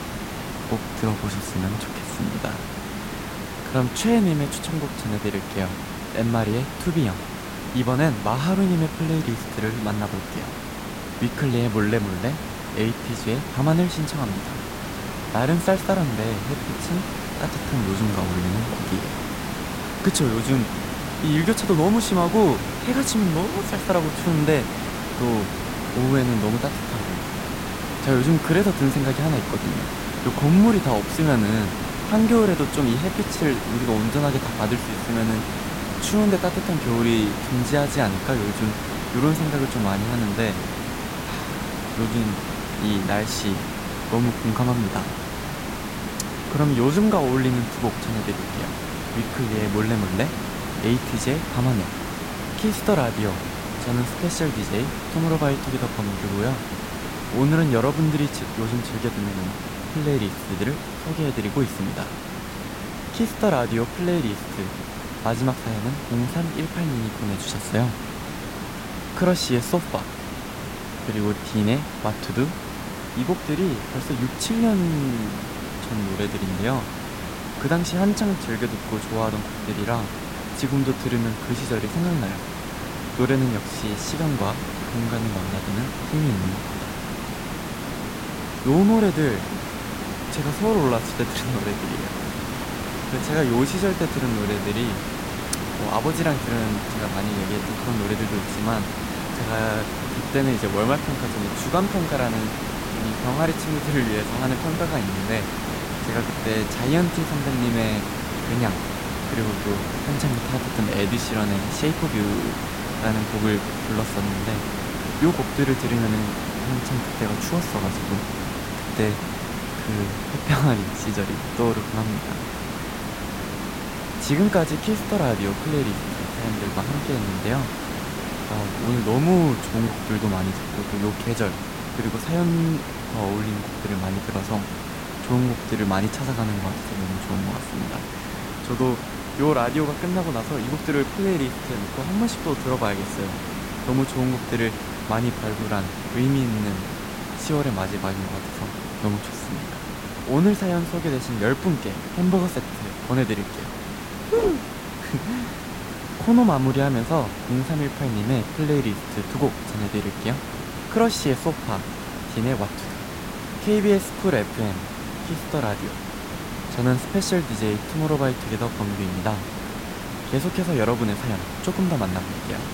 꼭 들어보셨으면 좋겠습니다 그럼 최님의 추천곡 전해드릴게요 엠마리의 투비영 이번엔 마하루님의 플레이리스트를 만나볼게요. 위클리의 몰래몰래, 몰래, 에이티즈의 밤하늘 신청합니다. 날은 쌀쌀한데 햇빛은 따뜻한 요즘과 어울리는 곡이에요. 그쵸? 요즘 이 일교차도 너무 심하고 해가 지면 너무 쌀쌀하고 추운데 또 오후에는 너무 따뜻하고 자 요즘 그래서 든 생각이 하나 있거든요. 요 건물이 다 없으면은 한겨울에도 좀이 햇빛을 우리가 온전하게 다 받을 수 있으면은. 추운데 따뜻한 겨울이 존재하지 않을까 요즘 이런 생각을 좀 많이 하는데 하, 요즘 이 날씨 너무 공감합니다. 그럼 요즘과 어울리는 두곡 전해드릴게요. 위클리의 몰래몰래, 몰래, 에이티즈의 밤하늘. 키스터 라디오 저는 스페셜 DJ 투모로바이투게더 범규고요. 오늘은 여러분들이 지, 요즘 즐겨 듣는 음악 플레이리스트를 소개해드리고 있습니다. 키스터 라디오 플레이리스트. 마지막 사연은 0318님이 보내주셨어요. 크러쉬의 소파. 그리고 딘의 What to Do. 이 곡들이 벌써 6, 7년 전 노래들인데요. 그 당시 한창 즐겨 듣고 좋아하던 곡들이라 지금도 들으면 그 시절이 생각나요. 노래는 역시 시간과 또 공간을 넘나드는 힘이 있는 것 같아요. 요 노래들. 제가 서울 올랐을 때 들은 노래들이에요. 제가 요 시절 때 들은 노래들이 뭐, 아버지랑 들은 제가 많이 얘기했던 그런 노래들도 있지만, 제가 그때는 이제 월말 평가 전에 주간 평가라는 좀이 병아리 친구들을 위해서 하는 평가가 있는데, 제가 그때 자이언티 선배님의 그냥, 그리고 또 한창 그때 핫했던 에드시런의 쉐이퍼뷰라는 곡을 불렀었는데, 요 곡들을 들으면은 또 한창 그때가 추웠어가지고, 그때 그해병아리 시절이 떠오르곤 합니다. 지금까지 키스터 라디오 플레이리스트 사연들과 함께 했는데요. 어, 오늘 너무 좋은 곡들도 많이 듣고 또요 계절 그리고 사연과 어울리는 곡들을 많이 들어서 좋은 곡들을 많이 찾아가는 것 같아서 너무 좋은 것 같습니다. 저도 요 라디오가 끝나고 나서 이 곡들을 플레이리스트에 놓고 한 번씩 또 들어봐야겠어요. 너무 좋은 곡들을 많이 발굴한 의미 있는 10월의 마지막인 것 같아서 너무 좋습니다. 오늘 사연 소개되신 10분께 햄버거 세트 보내드릴게요. 코너 마무리하면서 0318님의 플레이리스트 두곡 전해드릴게요. 크러쉬의 소파, 딘의 왓투드, KBS 쿨 FM 키스터 라디오. 저는 스페셜 DJ 투모로바이투 게더 범규입니다. 계속해서 여러분의 사연 조금 더 만나볼게요.